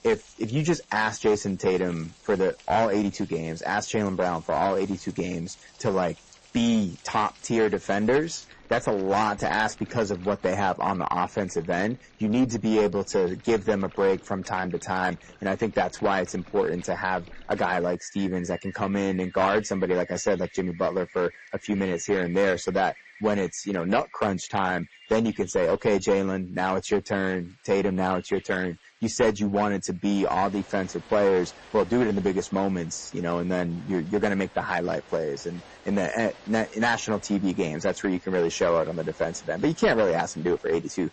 if if you just ask jason tatum for the all 82 games ask jalen brown for all 82 games to like be top tier defenders that's a lot to ask because of what they have on the offensive end. You need to be able to give them a break from time to time, and I think that's why it's important to have a guy like Stevens that can come in and guard somebody, like I said, like Jimmy Butler, for a few minutes here and there, so that when it's you know nut crunch time, then you can say, okay, Jalen, now it's your turn. Tatum, now it's your turn. You said you wanted to be all defensive players. Well, do it in the biggest moments, you know, and then you're you're going to make the highlight plays and in the and national TV games. That's where you can really. Show out on the defensive end, but you can't really ask him to do it for 82.